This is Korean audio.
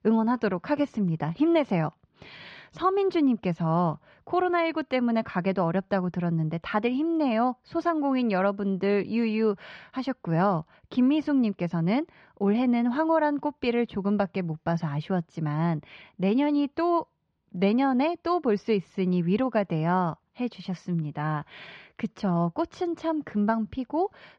응원하도록 하겠습니다 힘내세요 서민주님께서 코로나19 때문에 가게도 어렵다고 들었는데 다들 힘내요. 소상공인 여러분들 유유 하셨고요. 김미숙님께서는 올해는 황홀한 꽃비를 조금밖에 못 봐서 아쉬웠지만 내년이 또 내년에 또볼수 있으니 위로가 돼요. 해주셨습니다 그쵸 꽃은 참 금방 피고